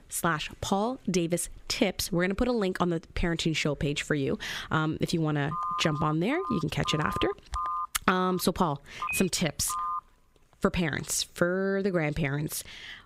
Paul Davis Tips. We're gonna put a link on the parenting show page for you. Um, if you wanna jump on there, you can catch it after. Um, so Paul, some tips. For parents, for the grandparents,